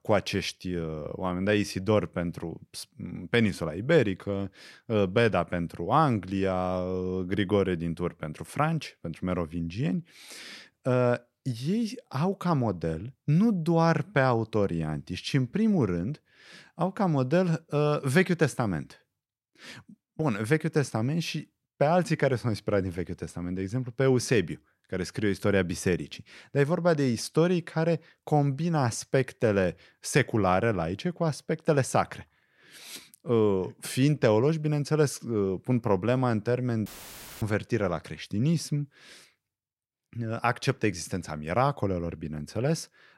cu acești uh, oameni da, Isidor pentru Peninsula Iberică, uh, Beda pentru Anglia, uh, Grigore din Tur pentru Franci, pentru Merovingieni. Uh, ei au ca model nu doar pe autorii antici, ci, în primul rând, au ca model uh, Vechiul Testament. Bun, Vechiul Testament și pe alții care sunt au inspirat din Vechiul Testament, de exemplu, pe Eusebiu. Care scrie istoria Bisericii. Dar e vorba de istorii care combină aspectele seculare, laice, cu aspectele sacre. Fiind teologi, bineînțeles, pun problema în termen convertire la creștinism, acceptă existența miracolelor, bineînțeles,